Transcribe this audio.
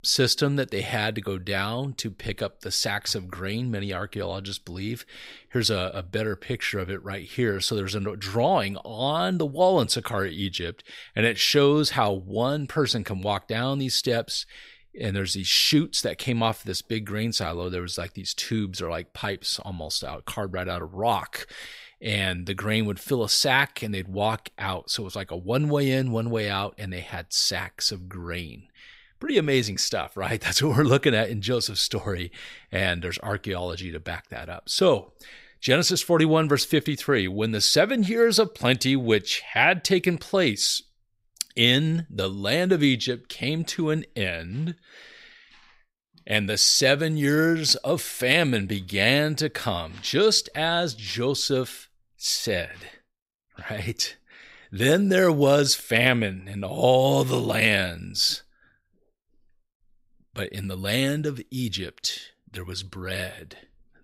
system that they had to go down to pick up the sacks of grain, many archaeologists believe. Here's a, a better picture of it right here. So there's a drawing on the wall in Saqqara, Egypt, and it shows how one person can walk down these steps and there's these chutes that came off this big grain silo. There was like these tubes or like pipes almost out, carved right out of rock and the grain would fill a sack and they'd walk out. So it was like a one way in, one way out, and they had sacks of grain. Pretty amazing stuff, right? That's what we're looking at in Joseph's story. And there's archaeology to back that up. So, Genesis 41, verse 53 When the seven years of plenty which had taken place in the land of Egypt came to an end, and the seven years of famine began to come, just as Joseph said, right? Then there was famine in all the lands. But in the land of Egypt, there was bread,